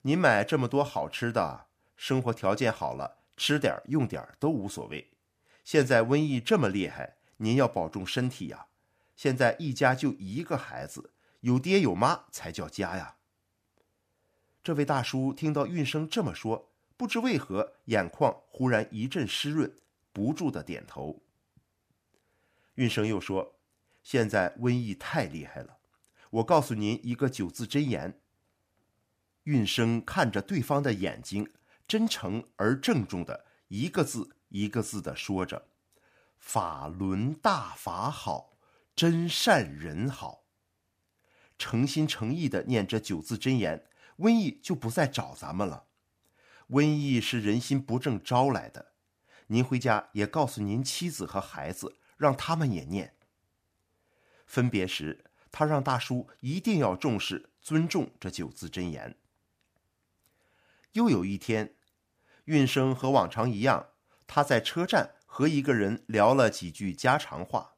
您买这么多好吃的，生活条件好了，吃点用点都无所谓。现在瘟疫这么厉害，您要保重身体呀、啊。现在一家就一个孩子。”有爹有妈才叫家呀！这位大叔听到运生这么说，不知为何眼眶忽然一阵湿润，不住的点头。运生又说：“现在瘟疫太厉害了，我告诉您一个九字真言。”运生看着对方的眼睛，真诚而郑重的一个字一个字的说着：“法轮大法好，真善人好。”诚心诚意的念这九字真言，瘟疫就不再找咱们了。瘟疫是人心不正招来的。您回家也告诉您妻子和孩子，让他们也念。分别时，他让大叔一定要重视、尊重这九字真言。又有一天，运生和往常一样，他在车站和一个人聊了几句家常话